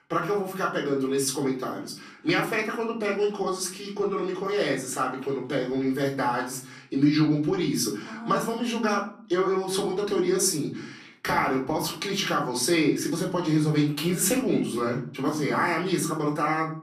para que eu vou ficar pegando nesses comentários? Me afeta quando pegam em coisas que quando eu não me conhecem, sabe? Quando pegam em verdades e me julgam por isso. Uhum. Mas vamos julgar… Eu, eu sou muito da teoria assim. Cara, eu posso criticar você se você pode resolver em 15 segundos, né? Tipo assim, ai, amiga, você acabou tá.